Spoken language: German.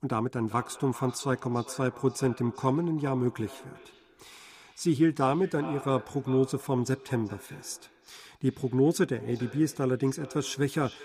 und damit ein Wachstum von 2,2% im kommenden Jahr möglich wird. Sie hielt damit an ihrer Prognose vom September fest. Die Prognose der ADB ist allerdings etwas schwächer